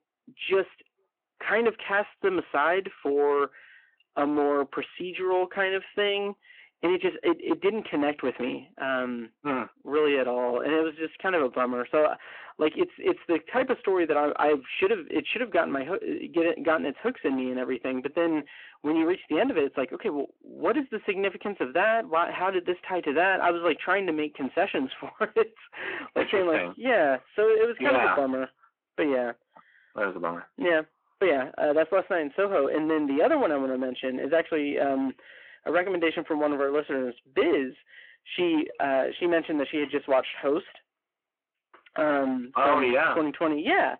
just Kind of cast them aside for a more procedural kind of thing, and it just it, it didn't connect with me um mm. really at all, and it was just kind of a bummer. So, like it's it's the type of story that I I should have it should have gotten my ho- get it, gotten its hooks in me and everything, but then when you reach the end of it, it's like okay, well, what is the significance of that? Why how did this tie to that? I was like trying to make concessions for it. Like, Interesting. Like, yeah, so it was kind yeah. of a bummer. But yeah, that was a bummer. Yeah. But yeah, uh, that's last night in Soho. And then the other one I want to mention is actually um, a recommendation from one of our listeners, Biz. She uh, she mentioned that she had just watched Host. Um, from oh yeah, twenty twenty. Yeah,